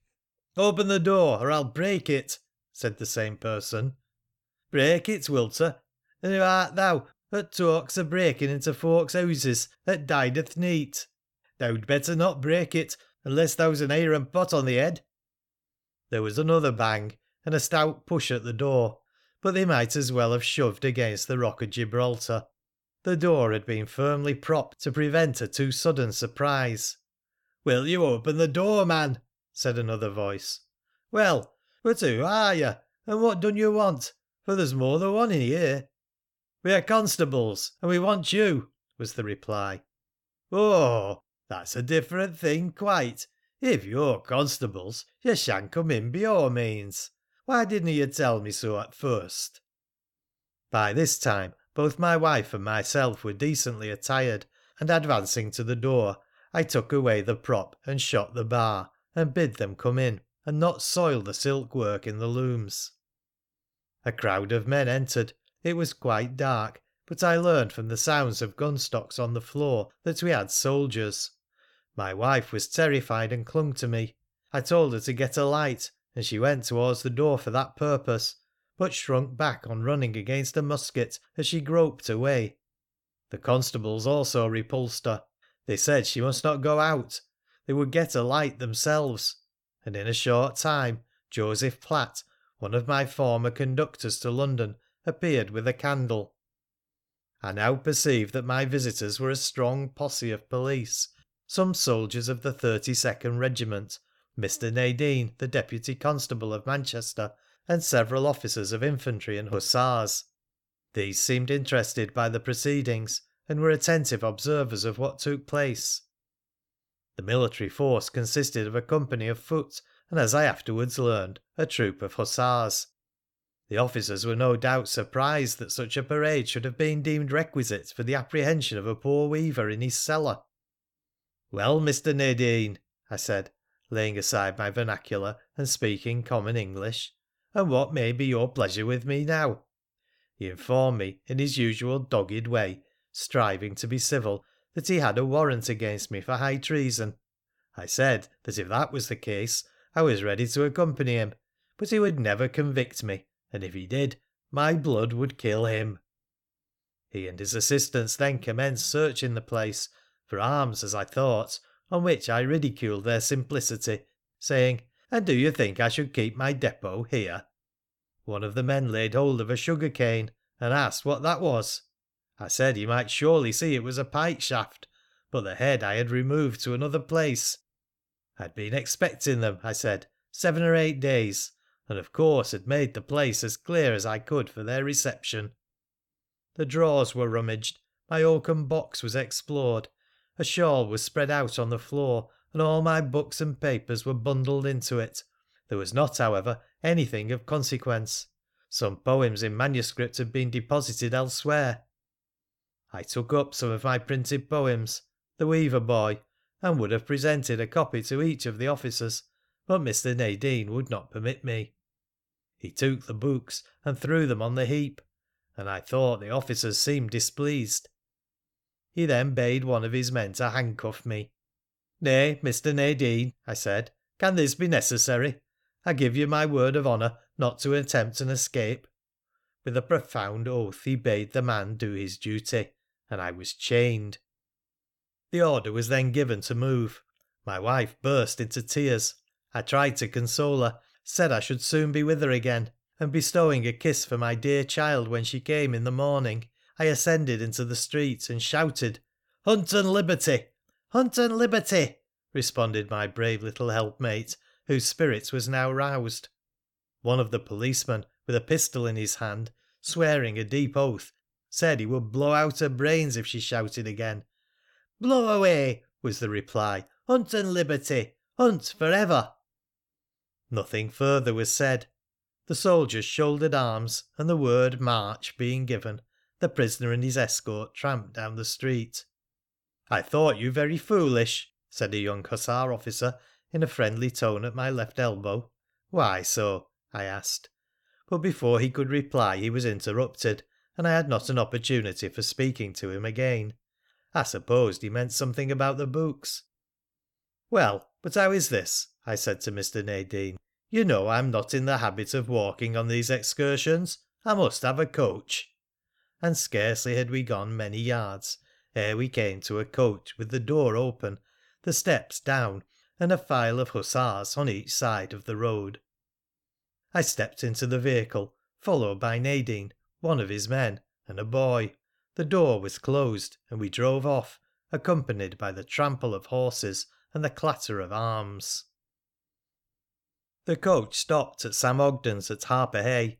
"'Open the door, or I'll break it,' said the same person. "'Break it, Wilter,' And who art thou that talks a breaking into folk's houses that th neat? Thou'd better not break it unless thou's an iron pot on the head. There was another bang and a stout push at the door, but they might as well have shoved against the rock of Gibraltar. The door had been firmly propped to prevent a too sudden surprise. Will you open the door, man? said another voice. Well, but who are ye and what dun you want? For there's more than one in here we are constables and we want you was the reply oh that's a different thing quite if you're constables you shan't come in by all means why didn't you tell me so at first. by this time both my wife and myself were decently attired and advancing to the door i took away the prop and shot the bar and bid them come in and not soil the silk work in the looms a crowd of men entered it was quite dark but i learned from the sounds of gunstocks on the floor that we had soldiers my wife was terrified and clung to me i told her to get a light and she went towards the door for that purpose but shrunk back on running against a musket as she groped away the constables also repulsed her they said she must not go out they would get a light themselves and in a short time joseph platt one of my former conductors to london appeared with a candle. I now perceived that my visitors were a strong posse of police, some soldiers of the thirty second regiment, Mr. Nadine, the deputy constable of Manchester, and several officers of infantry and hussars. These seemed interested by the proceedings and were attentive observers of what took place. The military force consisted of a company of foot and, as I afterwards learned, a troop of hussars. The officers were no doubt surprised that such a parade should have been deemed requisite for the apprehension of a poor weaver in his cellar. Well, Mr. Nadine, I said, laying aside my vernacular and speaking common English, and what may be your pleasure with me now? He informed me in his usual dogged way, striving to be civil, that he had a warrant against me for high treason. I said that if that was the case, I was ready to accompany him, but he would never convict me and if he did my blood would kill him he and his assistants then commenced searching the place for arms as i thought on which i ridiculed their simplicity saying and do you think i should keep my depot here one of the men laid hold of a sugar cane and asked what that was i said he might surely see it was a pike shaft but the head i had removed to another place i'd been expecting them i said seven or eight days and of course had made the place as clear as I could for their reception. The drawers were rummaged, my oaken box was explored, a shawl was spread out on the floor, and all my books and papers were bundled into it-there was not, however, anything of consequence-some poems in manuscript had been deposited elsewhere. I took up some of my printed poems-The Weaver Boy-and would have presented a copy to each of the officers, but mister nadine would not permit me he took the books and threw them on the heap and i thought the officers seemed displeased he then bade one of his men to handcuff me nay mister nadine i said can this be necessary i give you my word of honour not to attempt an escape. with a profound oath he bade the man do his duty and i was chained the order was then given to move my wife burst into tears. I tried to console her-said I should soon be with her again-and bestowing a kiss for my dear child when she came in the morning-I ascended into the street, and shouted "Hunt and Liberty!" "Hunt and Liberty!" responded my brave little helpmate whose spirit was now roused-one of the policemen with a pistol in his hand, swearing a deep oath, said he would blow out her brains if she shouted again-"Blow away!" was the reply-"Hunt and Liberty!" "Hunt for ever!" Nothing further was said; the soldiers shouldered arms, and the word "March!" being given, the prisoner and his escort tramped down the street. "I thought you very foolish!" said a young Hussar officer, in a friendly tone at my left elbow. "Why so?" I asked; but before he could reply he was interrupted, and I had not an opportunity for speaking to him again-I supposed he meant something about the books. "Well, but how is this?" I said to Mister Nadine, "you know I am not in the habit of walking on these excursions-I must have a coach," and scarcely had we gone many yards ere we came to a coach with the door open, the steps down and a file of hussars on each side of the road. I stepped into the vehicle followed by Nadine, one of his men and a boy-the door was closed and we drove off accompanied by the trample of horses and the clatter of arms the coach stopped at sam ogden's at harper hay